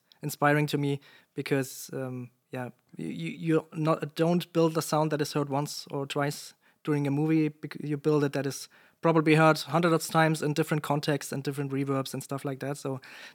inspiring to me because um, yeah you you not don't build a sound that is heard once or twice during a movie you build it that is probably heard hundreds of times in different contexts and different reverbs and stuff like that so